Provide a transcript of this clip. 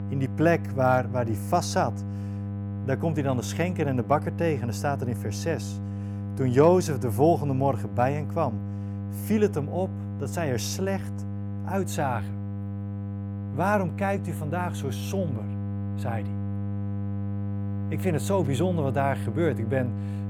in die plek waar hij waar vast zat. Daar komt hij dan de schenker en de bakker tegen, en dat staat er in vers 6. Toen Jozef de volgende morgen bij hen kwam, viel het hem op dat zij er slecht uitzagen. Waarom kijkt u vandaag zo somber? zei hij. Ik vind het zo bijzonder wat daar gebeurt. Ik ben.